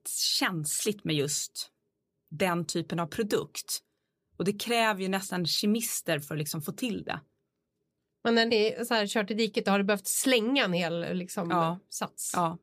känsligt med just den typen av produkt. Och det kräver ju nästan kemister för att liksom få till det. Men när ni kört i diket, då har du behövt slänga en hel liksom, ja, sats? Ja,